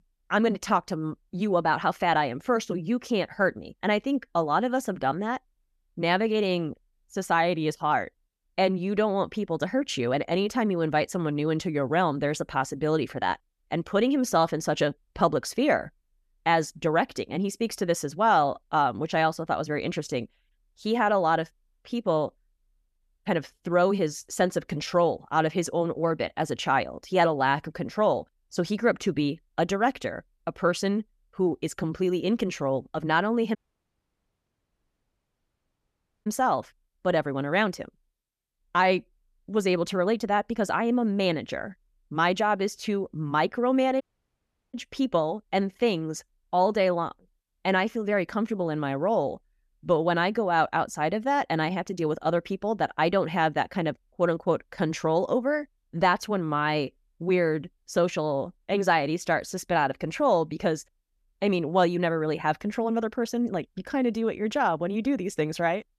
I'm gonna talk to you about how fat I am first, so you can't hurt me. And I think a lot of us have done that. Navigating society is hard, and you don't want people to hurt you. And anytime you invite someone new into your realm, there's a possibility for that. And putting himself in such a public sphere as directing, and he speaks to this as well, um, which I also thought was very interesting. He had a lot of people kind of throw his sense of control out of his own orbit as a child. He had a lack of control. So he grew up to be a director, a person who is completely in control of not only himself, but everyone around him. I was able to relate to that because I am a manager. My job is to micromanage people and things all day long, and I feel very comfortable in my role. But when I go out outside of that and I have to deal with other people that I don't have that kind of quote unquote control over, that's when my weird social anxiety starts to spit out of control. Because, I mean, well, you never really have control of another person. Like you kind of do at your job when you do these things, right?